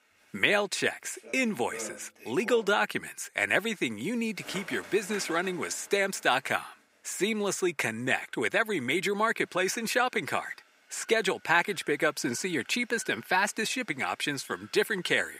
Mail checks, invoices, legal documents, and everything you need to keep your business running with Stamps.com seamlessly connect with every major marketplace and shopping cart. Schedule package pickups and see your cheapest and fastest shipping options from different